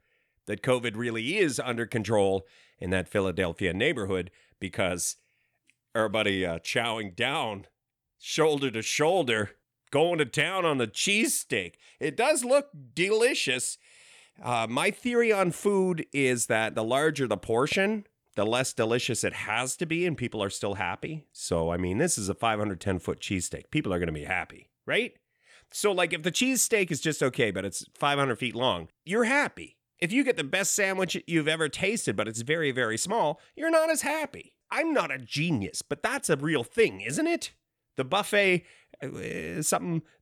that covid really is under control in that philadelphia neighborhood because everybody uh, chowing down shoulder to shoulder Going to town on the cheesesteak. It does look delicious. Uh, my theory on food is that the larger the portion, the less delicious it has to be, and people are still happy. So, I mean, this is a 510 foot cheesesteak. People are going to be happy, right? So, like, if the cheesesteak is just okay, but it's 500 feet long, you're happy. If you get the best sandwich you've ever tasted, but it's very, very small, you're not as happy. I'm not a genius, but that's a real thing, isn't it? The buffet. Uh, something